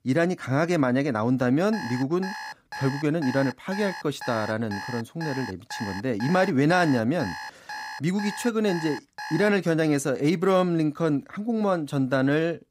이란이 강하게 만약에 나온다면 미국은 결국에는 이란을 파괴할 것이다라는 그런 속내를 내비친 건데 이 말이 왜 나왔냐면 미국이 최근에 이제 이란을 겨냥해서 에이브럼 링컨 항공모함 전단을